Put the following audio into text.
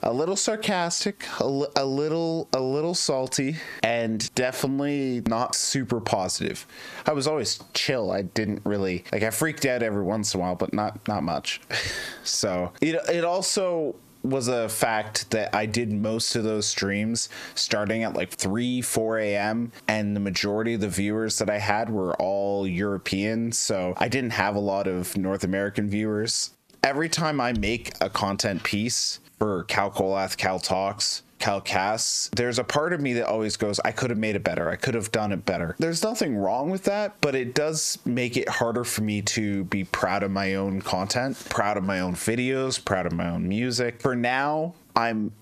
a little sarcastic a, li- a little a little salty and definitely not super positive i was always chill i didn't really like i freaked out every once in a while but not not much so it, it also was a fact that i did most of those streams starting at like 3 4 a.m and the majority of the viewers that i had were all european so i didn't have a lot of north american viewers every time i make a content piece for calcolath cal talks cal there's a part of me that always goes i could have made it better i could have done it better there's nothing wrong with that but it does make it harder for me to be proud of my own content proud of my own videos proud of my own music for now I'm